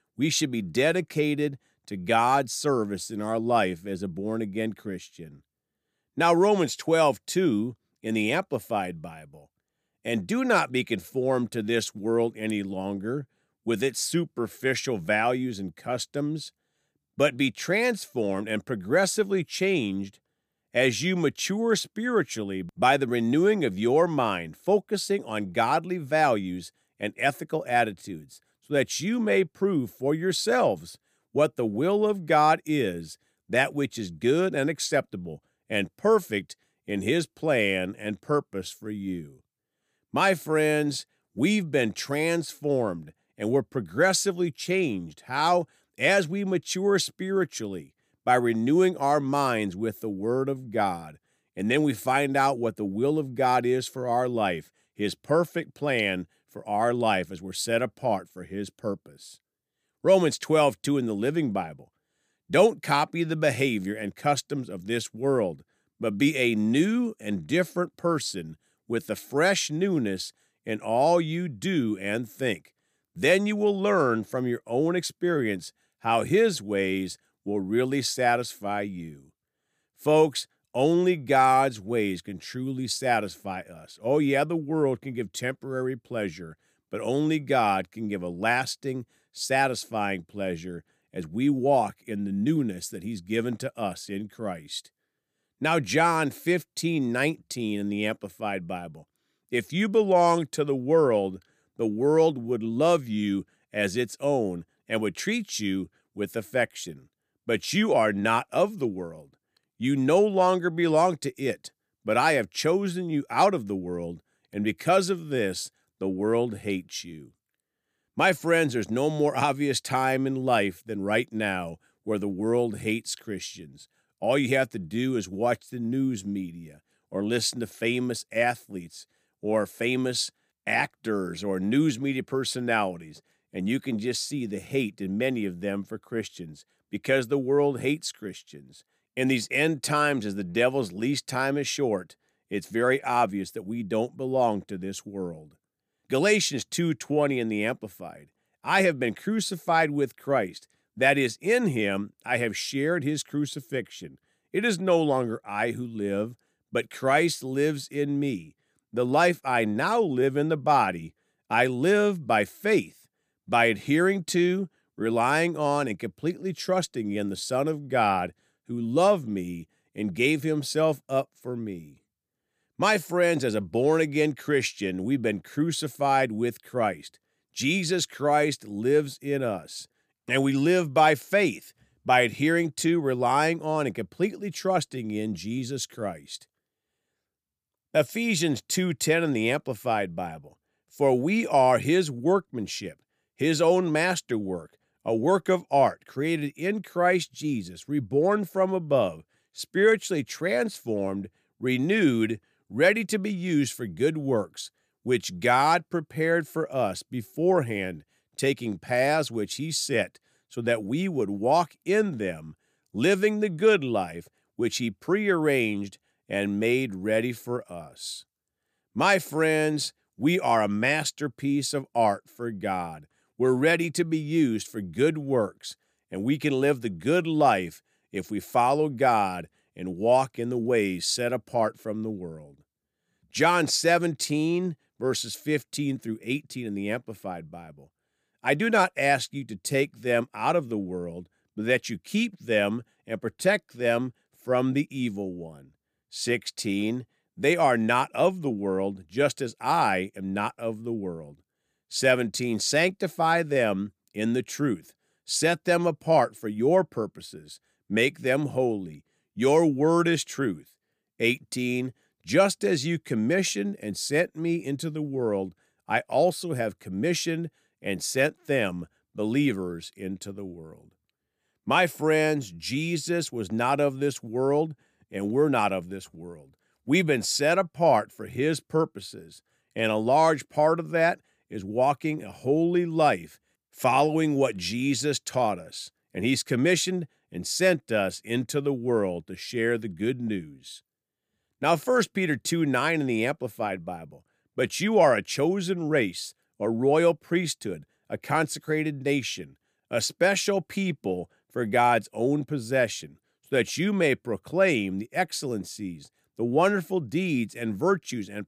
we should be dedicated to god's service in our life as a born again christian now romans twelve two in the amplified bible and do not be conformed to this world any longer with its superficial values and customs. But be transformed and progressively changed as you mature spiritually by the renewing of your mind, focusing on godly values and ethical attitudes, so that you may prove for yourselves what the will of God is that which is good and acceptable and perfect in His plan and purpose for you. My friends, we've been transformed and we're progressively changed. How? As we mature spiritually by renewing our minds with the word of God, and then we find out what the will of God is for our life, his perfect plan for our life as we're set apart for his purpose. Romans 12:2 in the Living Bible. Don't copy the behavior and customs of this world, but be a new and different person with a fresh newness in all you do and think. Then you will learn from your own experience how his ways will really satisfy you folks only god's ways can truly satisfy us oh yeah the world can give temporary pleasure but only god can give a lasting satisfying pleasure as we walk in the newness that he's given to us in christ now john 15:19 in the amplified bible if you belong to the world the world would love you as its own And would treat you with affection. But you are not of the world. You no longer belong to it. But I have chosen you out of the world, and because of this, the world hates you. My friends, there's no more obvious time in life than right now where the world hates Christians. All you have to do is watch the news media, or listen to famous athletes, or famous actors, or news media personalities. And you can just see the hate in many of them for Christians, because the world hates Christians. In these end times as the devil's least time is short, it's very obvious that we don't belong to this world. Galatians 2:20 in the amplified, "I have been crucified with Christ. That is in him, I have shared His crucifixion. It is no longer I who live, but Christ lives in me. The life I now live in the body, I live by faith by adhering to relying on and completely trusting in the son of god who loved me and gave himself up for me my friends as a born again christian we've been crucified with christ jesus christ lives in us and we live by faith by adhering to relying on and completely trusting in jesus christ ephesians 2:10 in the amplified bible for we are his workmanship his own masterwork, a work of art created in Christ Jesus, reborn from above, spiritually transformed, renewed, ready to be used for good works, which God prepared for us beforehand, taking paths which He set so that we would walk in them, living the good life which He prearranged and made ready for us. My friends, we are a masterpiece of art for God. We're ready to be used for good works, and we can live the good life if we follow God and walk in the ways set apart from the world. John 17, verses 15 through 18 in the Amplified Bible. I do not ask you to take them out of the world, but that you keep them and protect them from the evil one. 16. They are not of the world, just as I am not of the world. 17. Sanctify them in the truth. Set them apart for your purposes. Make them holy. Your word is truth. 18. Just as you commissioned and sent me into the world, I also have commissioned and sent them, believers, into the world. My friends, Jesus was not of this world, and we're not of this world. We've been set apart for his purposes, and a large part of that is walking a holy life following what jesus taught us and he's commissioned and sent us into the world to share the good news. now first peter 2 nine in the amplified bible but you are a chosen race a royal priesthood a consecrated nation a special people for god's own possession so that you may proclaim the excellencies the wonderful deeds and virtues and